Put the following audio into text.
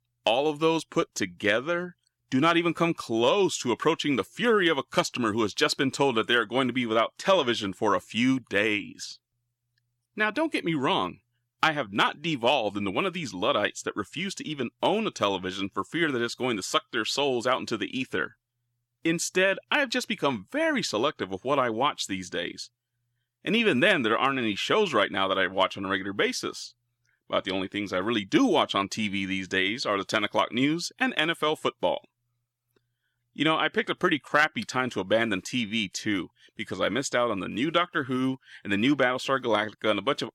all of those put together do not even come close to approaching the fury of a customer who has just been told that they are going to be without television for a few days now don't get me wrong. I have not devolved into one of these Luddites that refuse to even own a television for fear that it's going to suck their souls out into the ether. Instead, I have just become very selective of what I watch these days. And even then, there aren't any shows right now that I watch on a regular basis. About the only things I really do watch on TV these days are the 10 o'clock news and NFL football. You know, I picked a pretty crappy time to abandon TV, too, because I missed out on the new Doctor Who and the new Battlestar Galactica and a bunch of